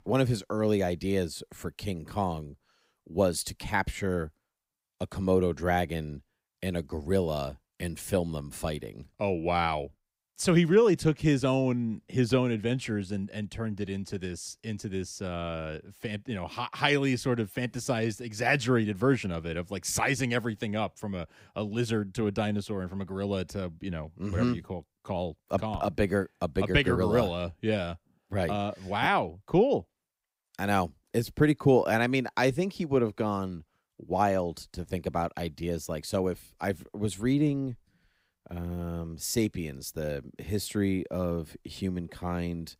One of his early ideas for King Kong was to capture. A komodo dragon and a gorilla, and film them fighting. Oh wow! So he really took his own his own adventures and and turned it into this into this uh, fan, you know h- highly sort of fantasized, exaggerated version of it of like sizing everything up from a, a lizard to a dinosaur and from a gorilla to you know mm-hmm. whatever you call call a, Kong. a, bigger, a bigger a bigger gorilla. gorilla. Yeah. Right. Uh, wow. Cool. I know it's pretty cool, and I mean, I think he would have gone. Wild to think about ideas like so. If I was reading um *Sapiens: The History of Humankind*